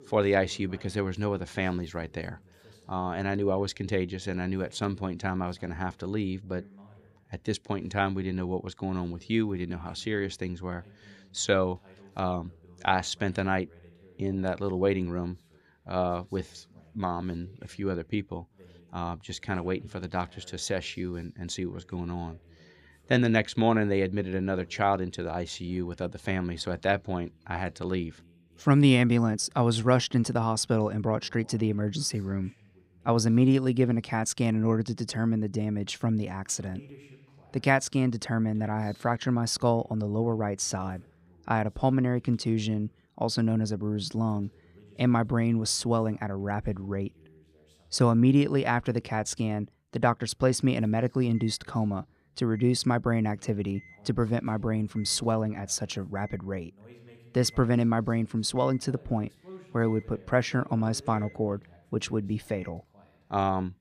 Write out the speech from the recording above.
For the ICU because there was no other families right there. Uh, and I knew I was contagious and I knew at some point in time I was going to have to leave. But at this point in time, we didn't know what was going on with you. We didn't know how serious things were. So um, I spent the night in that little waiting room uh, with mom and a few other people, uh, just kind of waiting for the doctors to assess you and, and see what was going on. Then the next morning, they admitted another child into the ICU with other families. So at that point, I had to leave. From the ambulance, I was rushed into the hospital and brought straight to the emergency room. I was immediately given a CAT scan in order to determine the damage from the accident. The CAT scan determined that I had fractured my skull on the lower right side. I had a pulmonary contusion, also known as a bruised lung, and my brain was swelling at a rapid rate. So, immediately after the CAT scan, the doctors placed me in a medically induced coma to reduce my brain activity to prevent my brain from swelling at such a rapid rate. This prevented my brain from swelling to the point where it would put pressure on my spinal cord, which would be fatal. Um,